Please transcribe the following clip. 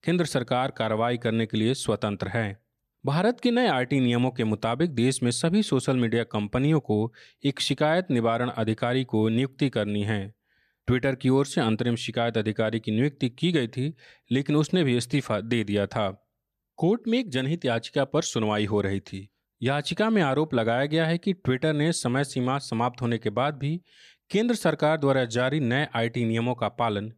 केंद्र सरकार कार्रवाई करने के लिए स्वतंत्र है भारत के नए आईटी नियमों के मुताबिक देश में सभी सोशल मीडिया कंपनियों को एक शिकायत निवारण अधिकारी को नियुक्ति करनी है ट्विटर की ओर से अंतरिम शिकायत अधिकारी की नियुक्ति की गई थी लेकिन उसने भी इस्तीफा दे दिया था कोर्ट में एक जनहित याचिका पर सुनवाई हो रही थी याचिका में आरोप लगाया गया है कि ट्विटर ने समय सीमा समाप्त होने के बाद भी केंद्र सरकार द्वारा जारी नए आई नियमों का पालन